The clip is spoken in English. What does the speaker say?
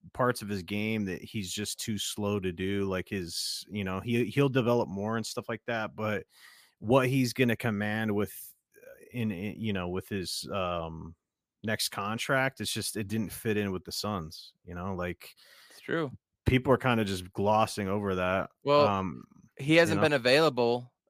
parts of his game that he's just too slow to do. Like his, you know, he he'll develop more and stuff like that, but. What he's going to command with, in, in you know, with his um next contract, it's just it didn't fit in with the Suns, you know, like it's true. People are kind of just glossing over that. Well, um, he hasn't you know? been available